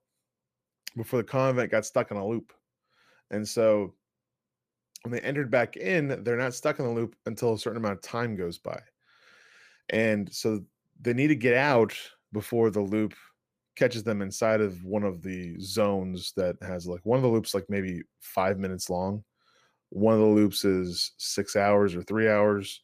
before the convent got stuck in a loop and so when they entered back in they're not stuck in the loop until a certain amount of time goes by and so they need to get out before the loop catches them inside of one of the zones that has like one of the loops, like maybe five minutes long. One of the loops is six hours or three hours.